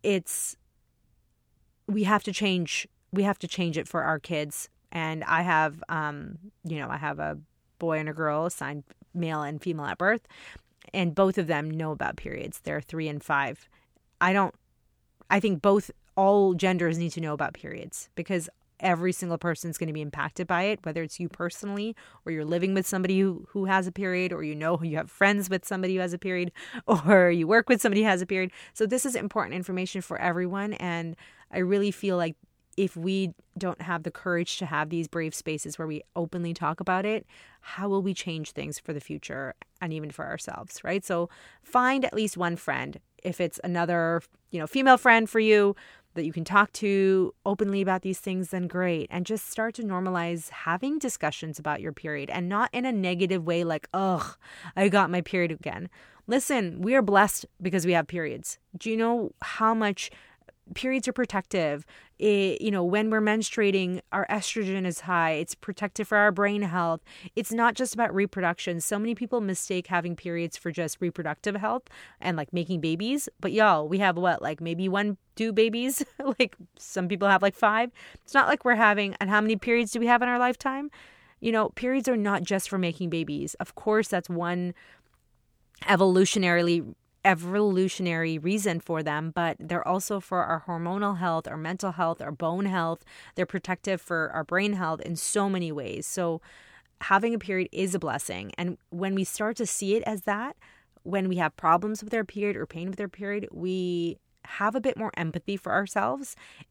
It's, we have to change, we have to change it for our kids. And I have, um, you know, I have a boy and a girl assigned male and female at birth, and both of them know about periods. They're three and five. I don't, I think both, all genders need to know about periods because every single person is going to be impacted by it whether it's you personally or you're living with somebody who, who has a period or you know you have friends with somebody who has a period or you work with somebody who has a period so this is important information for everyone and i really feel like if we don't have the courage to have these brave spaces where we openly talk about it how will we change things for the future and even for ourselves right so find at least one friend if it's another you know female friend for you that you can talk to openly about these things, then great. And just start to normalize having discussions about your period and not in a negative way, like, oh, I got my period again. Listen, we are blessed because we have periods. Do you know how much? Periods are protective. It, you know, when we're menstruating, our estrogen is high. It's protective for our brain health. It's not just about reproduction. So many people mistake having periods for just reproductive health and like making babies, but y'all, we have what like maybe one two babies. like some people have like five. It's not like we're having and how many periods do we have in our lifetime? You know, periods are not just for making babies. Of course, that's one evolutionarily Evolutionary reason for them, but they're also for our hormonal health, our mental health, our bone health. They're protective for our brain health in so many ways. So, having a period is a blessing. And when we start to see it as that, when we have problems with our period or pain with our period, we have a bit more empathy for ourselves